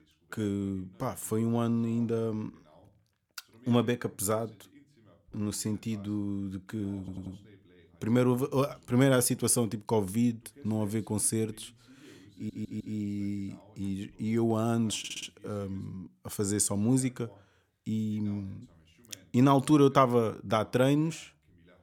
que, pá, foi um ano ainda, hum, uma beca pesado no sentido de que, Primeiro a situação tipo Covid, não haver concertos e, e, e eu anos um, a fazer só música e, e na altura eu estava a dar treinos, uh,